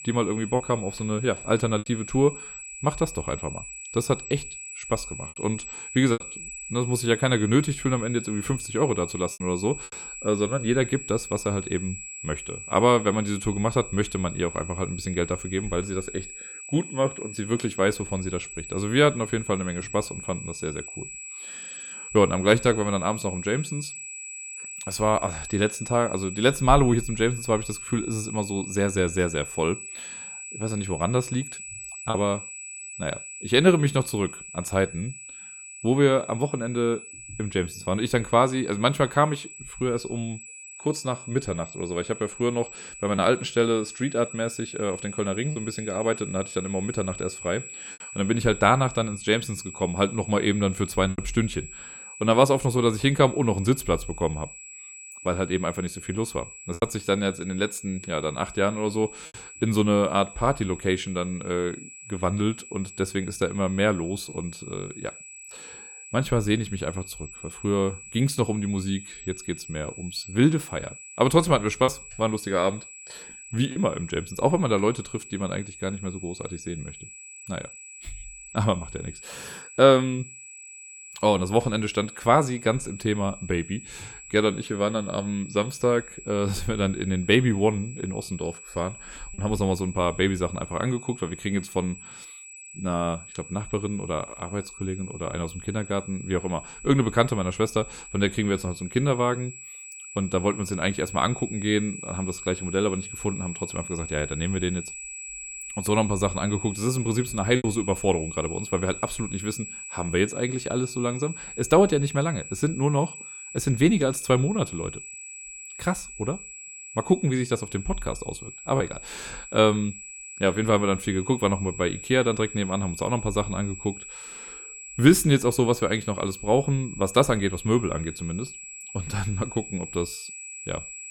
die mal irgendwie Bock haben auf so eine ja, alternative Tour. Mach das doch einfach mal. Das hat echt Spaß gemacht. Und wie gesagt, das muss sich ja keiner genötigt fühlen, am Ende jetzt irgendwie 50 Euro da zu lassen oder so, sondern jeder gibt das, was er halt eben möchte. Aber wenn man diese Tour gemacht hat, möchte man ihr auch einfach halt ein bisschen Geld dafür geben, weil sie das echt gut macht und sie wirklich weiß, wovon sie das spricht. Also wir hatten auf jeden Fall eine Menge Spaß und fanden das sehr, sehr cool. Ja, und am gleichen Tag waren wir dann abends noch im Jamesons. Es war die letzten Tage, also die letzten Male, wo ich jetzt im Jamesons war, habe ich das Gefühl, ist es immer so sehr, sehr, sehr, sehr voll. Ich weiß ja nicht, woran das liegt, aber naja, ich erinnere mich noch zurück an Zeiten, wo wir am Wochenende im Jamesons waren und ich dann quasi, also manchmal kam ich früher erst um kurz nach Mitternacht oder so, weil ich habe ja früher noch bei meiner alten Stelle Streetart-mäßig auf den Kölner Ring so ein bisschen gearbeitet und da hatte ich dann immer um Mitternacht erst frei. Und dann bin ich halt danach dann ins Jamesons gekommen, halt nochmal eben dann für zweieinhalb Stündchen. Und dann war es oft noch so, dass ich hinkam und noch einen Sitzplatz bekommen habe. Weil halt eben einfach nicht so viel los war. Das hat sich dann jetzt in den letzten, ja, dann acht Jahren oder so, in so eine Art Party-Location dann äh, gewandelt und deswegen ist da immer mehr los und äh, ja. Manchmal sehne ich mich einfach zurück, weil früher ging es noch um die Musik, jetzt geht es mehr ums wilde Feiern. Aber trotzdem hatten wir Spaß, war ein lustiger Abend. Wie immer im Jamesons, auch wenn man da Leute trifft, die man eigentlich gar nicht mehr so großartig sehen möchte. Naja, aber macht ja nichts. Ähm. Oh, und Das Wochenende stand quasi ganz im Thema Baby. Gerda und ich, wir waren dann am Samstag, äh, sind wir dann in den Baby One in Ossendorf gefahren und haben uns nochmal so ein paar Babysachen einfach angeguckt, weil wir kriegen jetzt von einer, ich glaube Nachbarin oder Arbeitskollegin oder einer aus dem Kindergarten, wie auch immer, irgendeine Bekannte meiner Schwester, von der kriegen wir jetzt noch so einen Kinderwagen und da wollten wir uns den eigentlich erstmal angucken gehen, haben das gleiche Modell aber nicht gefunden, haben trotzdem einfach gesagt, ja, ja dann nehmen wir den jetzt und so noch ein paar Sachen angeguckt das ist im Prinzip so eine heillose Überforderung gerade bei uns weil wir halt absolut nicht wissen haben wir jetzt eigentlich alles so langsam es dauert ja nicht mehr lange es sind nur noch es sind weniger als zwei Monate Leute krass oder mal gucken wie sich das auf dem Podcast auswirkt aber egal ähm, ja auf jeden Fall haben wir dann viel geguckt waren noch mal bei IKEA dann direkt nebenan haben uns auch noch ein paar Sachen angeguckt wissen jetzt auch so was wir eigentlich noch alles brauchen was das angeht was Möbel angeht zumindest und dann mal gucken ob das ja